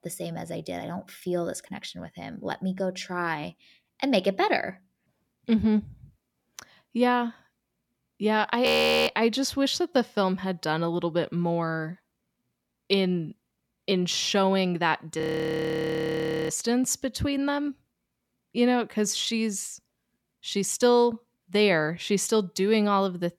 the same as i did i don't feel this connection with him let me go try and make it better mm-hmm. yeah yeah i i just wish that the film had done a little bit more in in showing that distance between them you know cuz she's She's still there. She's still doing all of the